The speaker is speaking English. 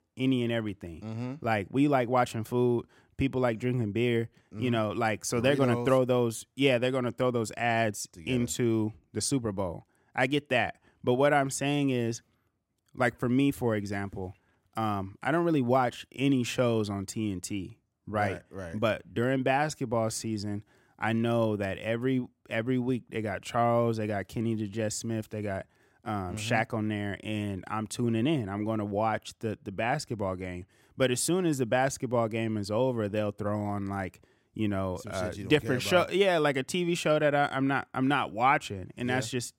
any and everything. Mm-hmm. Like we like watching food. People like drinking beer. Mm-hmm. You know, like so Burritos. they're gonna throw those. Yeah, they're gonna throw those ads Together. into the Super Bowl. I get that. But what I'm saying is, like for me, for example, um, I don't really watch any shows on TNT. Right. right, right. But during basketball season, I know that every every week they got Charles, they got Kenny to Jess Smith, they got um mm-hmm. Shaq on there, and I'm tuning in. I'm going to watch the the basketball game. But as soon as the basketball game is over, they'll throw on like you know uh, you different show. Yeah, like a TV show that I I'm not I'm not watching, and yeah. that's just